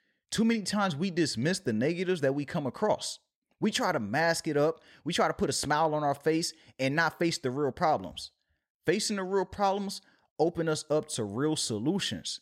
too many times we dismiss the negatives that we come across we try to mask it up. We try to put a smile on our face and not face the real problems. Facing the real problems, open us up to real solutions.